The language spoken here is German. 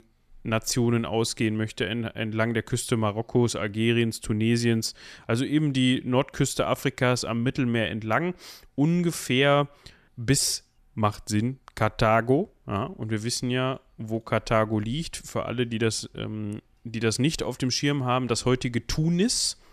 Nationen ausgehen möchte, entlang der Küste Marokkos, Algeriens, Tunesiens, also eben die Nordküste Afrikas am Mittelmeer entlang, ungefähr bis macht Sinn, Karthago. Ja, und wir wissen ja, wo Karthago liegt, für alle, die das, ähm, die das nicht auf dem Schirm haben, das heutige Tunis.